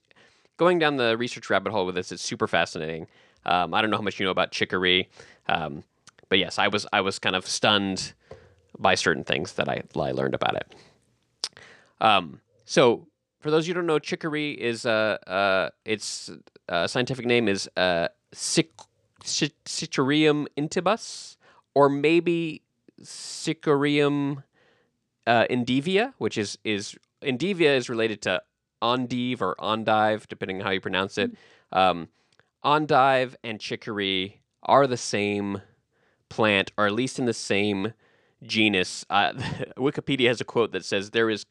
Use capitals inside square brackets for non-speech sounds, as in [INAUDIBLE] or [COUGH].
going down the research rabbit hole with this. It's super fascinating. Um, I don't know how much you know about chicory, um, but yes, I was I was kind of stunned by certain things that I, I learned about it. Um, so for those of you who don't know, chicory is uh, uh its uh, scientific name is uh cichorium Cic- intibus or maybe cichorium uh endivia which is is endivia is related to ondive or ondive depending on how you pronounce it um ondive and chicory are the same plant or at least in the same genus uh, [LAUGHS] wikipedia has a quote that says there is